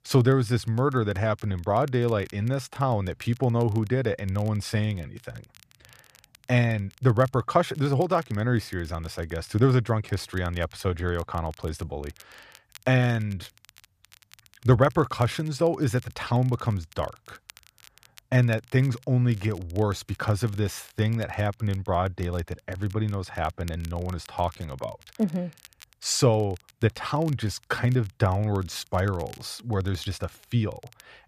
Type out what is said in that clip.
So there was this murder that happened in broad daylight in this town that people know who did it and no one's saying anything. And the repercussion, there's a whole documentary series on this, I guess, too. There was a drunk history on the episode Jerry O'Connell Plays the Bully. And the repercussions, though, is that the town becomes dark and that things only get worse because of this thing that happened in broad daylight that everybody knows happened and no one is talking about. Mm-hmm. So the town just kind of downward spirals where there's just a feel.